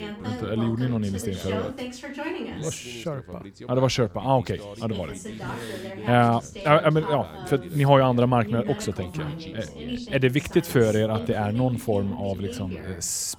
Eller gjorde ni någon investering förra året? Det var körpa. Ja, det var körpa. Ah, okay. ja, det det. Mm. Uh, ja, ja, ni har ju andra marknader också tänker mm. jag. Uh, är det viktigt för er att det är någon form av liksom, uh,